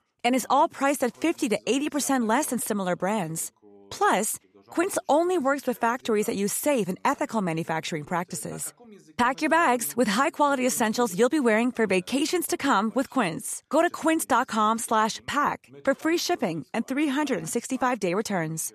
And is all priced at 50 to 80% less than similar brands. Plus, Quince only works with factories that use safe and ethical manufacturing practices pack your bags with high quality essentials you'll be wearing for vacations to come with quince go to quince.com slash pack for free shipping and 365 day returns